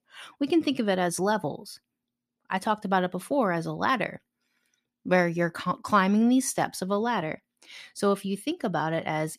we can think of it as levels. I talked about it before as a ladder where you're climbing these steps of a ladder. So, if you think about it as